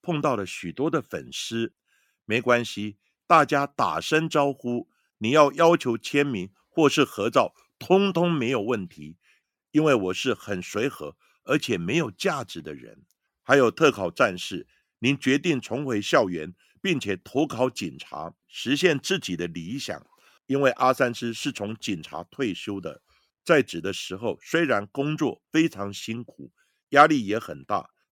碰到了许多的粉丝，没关系，大家打声招呼。你要要求签名或是合照，通通没有问题，因为我是很随和而且没有价值的人。还有特考战士，您决定重回校园并且投考警察，实现自己的理想，因为阿三师是从警察退休的。在职的时候，虽然工作非常辛苦，压力也很大